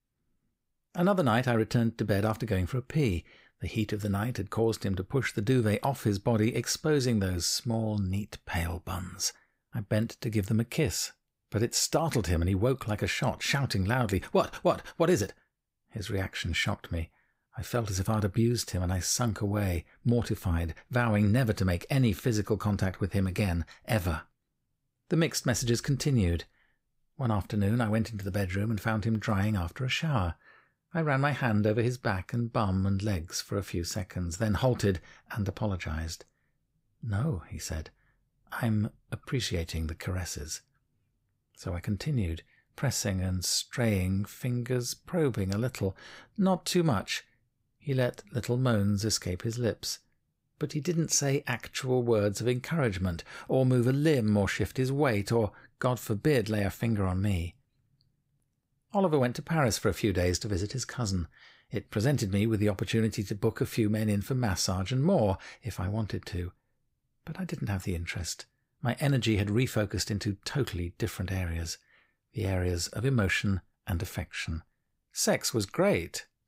Another night, I returned to bed after going for a pee. The heat of the night had caused him to push the duvet off his body, exposing those small, neat, pale buns. I bent to give them a kiss, but it startled him, and he woke like a shot, shouting loudly, What, what, what is it? His reaction shocked me. I felt as if I'd abused him, and I sunk away, mortified, vowing never to make any physical contact with him again, ever. The mixed messages continued. One afternoon, I went into the bedroom and found him drying after a shower. I ran my hand over his back and bum and legs for a few seconds, then halted and apologized. No, he said, I'm appreciating the caresses. So I continued. Pressing and straying, fingers probing a little, not too much. He let little moans escape his lips, but he didn't say actual words of encouragement, or move a limb, or shift his weight, or God forbid, lay a finger on me. Oliver went to Paris for a few days to visit his cousin. It presented me with the opportunity to book a few men in for massage and more, if I wanted to. But I didn't have the interest. My energy had refocused into totally different areas. The areas of emotion and affection, sex was great